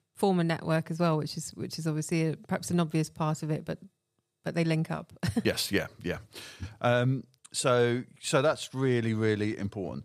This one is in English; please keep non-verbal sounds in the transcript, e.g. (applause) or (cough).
form a network as well, which is which is obviously a, perhaps an obvious part of it, but but they link up. (laughs) yes. Yeah. Yeah. Um, so, so that's really, really important.